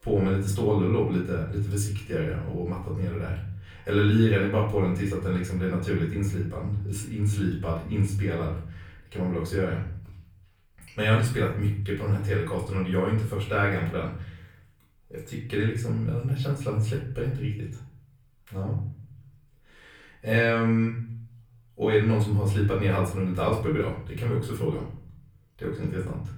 på med lite stålull och lov, lite, lite försiktigare och mattat ner det där? Eller lirar ni bara på den tills att den liksom blir naturligt inslipan, inslipad, inspelad? Det kan man väl också göra. Men jag har inte spelat mycket på den här telecasten och jag är inte först ägaren på den. Jag tycker det är liksom, den där känslan släpper inte riktigt. Ja. Ehm, och är det någon som har slipat ner halsen och det inte alls blir bra? Det kan vi också fråga om. Det är också intressant.